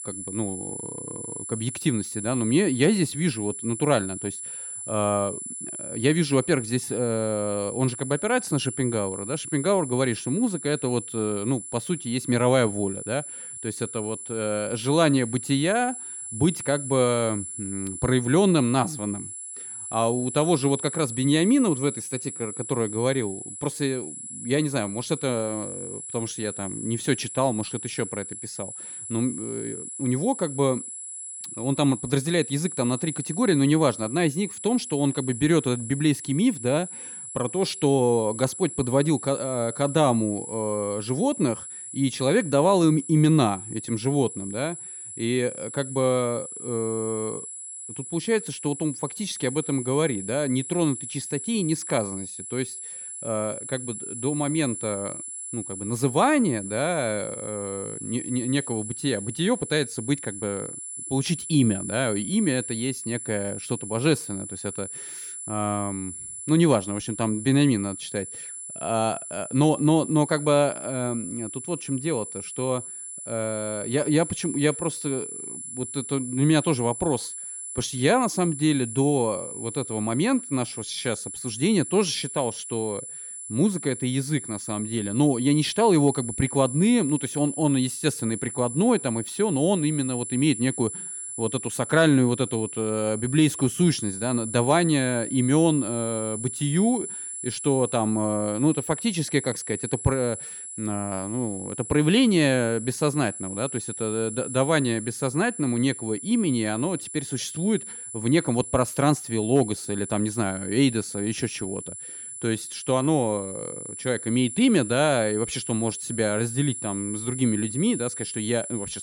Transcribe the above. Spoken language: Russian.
как бы ну к объективности да но мне я здесь вижу вот натурально то есть э, я вижу во-первых здесь э, он же как бы опирается на Шопенгауэра да Шопенгауэр говорит что музыка это вот ну по сути есть мировая воля да то есть это вот э, желание бытия быть как бы проявленным названным а у того же вот как раз Бениамина, вот в этой статье, которую я говорил, просто, я не знаю, может это, потому что я там не все читал, может это еще про это писал, но у него как бы... Он там подразделяет язык там на три категории, но неважно. Одна из них в том, что он как бы берет этот библейский миф, да, про то, что Господь подводил к, к Адаму э, животных, и человек давал им имена, этим животным, да. И как бы э, Тут получается, что вот он фактически об этом и говорит, да? Нетронутой чистоте и несказанности. То есть, э, как бы до момента, ну как бы называния, да, э, н- н- некого бытия, бытие пытается быть, как бы получить имя, да. И имя это есть некое что-то божественное. То есть это, э, ну неважно, в общем там Бенямин надо читать, э, э, но, но, но, как бы э, нет, тут вот в чем дело то, что э, я, я, почему, я просто вот это для меня тоже вопрос. Потому что я, на самом деле, до вот этого момента нашего сейчас обсуждения тоже считал, что музыка — это язык, на самом деле. Но я не считал его как бы прикладным. Ну, то есть он, он естественно, и прикладной, там, и все, но он именно вот имеет некую вот эту сакральную, вот эту вот библейскую сущность, да, давание имен бытию, бытию, и что там, ну, это фактически, как сказать, это, про, ну, это проявление бессознательного, да, то есть это давание бессознательному некого имени, оно теперь существует в неком вот пространстве Логоса или там, не знаю, Эйдоса, еще чего-то. То есть что оно, человек имеет имя, да, и вообще что он может себя разделить там с другими людьми, да, сказать, что я, ну, вообще